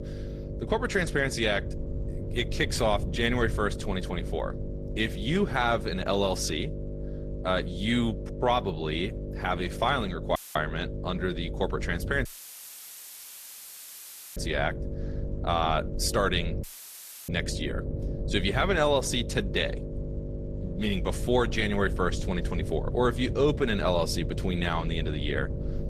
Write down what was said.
the Corporate Transparency Act it kicks off January 1st, 2024. If you have an LLC, uh, you probably have a filing requirement under the Corporate Transparency Act uh, starting next year. So if you have an LLC today, meaning before January 1st, 2024, or if you open an LLC between now and the end of the year,